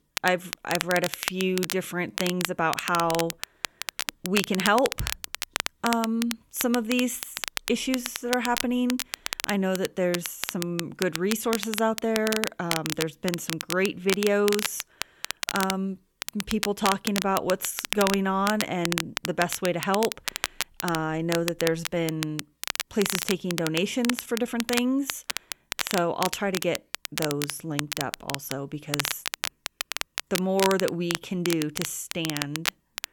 I've I've read a few different things about how we can help um, some of these issues that are happening. I know that there's some good resources out there. Um, there's been some great videos, um, people talking about what's going on and the best way to help. Uh, I know that there's been places taking donations for different things. So I'll try to get those linked up also because the more that we can do to stand